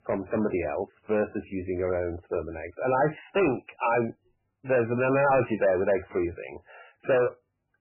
from somebody else versus using your own sperm and eggs and i think i there's an analogy there with egg freezing so